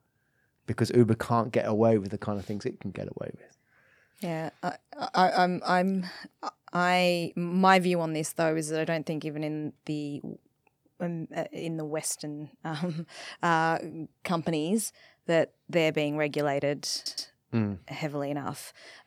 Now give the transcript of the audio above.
Because uber can't get away with the kind of things it can get away with yeah I, I, I'm, I'm I my view on this though is that I don't think even in the um, uh, in the western um, uh, companies that they're being regulated mm. heavily enough